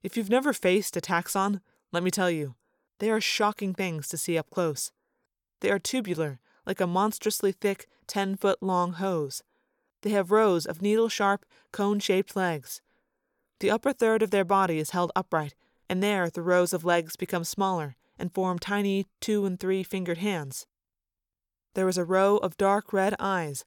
If you've never faced a taxon, let me tell you they are shocking things to see up close. They are tubular, like a monstrously thick, ten foot long hose. They have rows of needle sharp, cone shaped legs. The upper third of their body is held upright and there the rows of legs become smaller and form tiny two and three fingered hands there is a row of dark red eyes